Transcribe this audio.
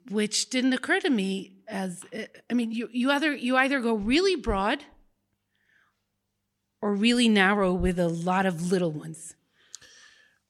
which didn't occur to me. As uh, I mean, you, you either you either go really broad or really narrow with a lot of little ones.